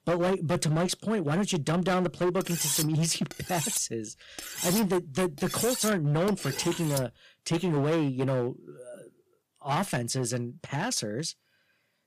but like but to mike's point why don't you dumb down the playbook into some easy passes i mean the the the colts aren't known for taking a taking away you know offenses and passers